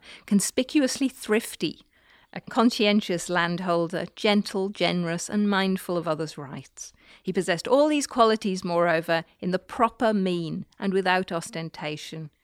conspicuously thrifty a conscientious landholder gentle generous and mindful of others' rights he possessed all these qualities moreover in the proper mean and without ostentation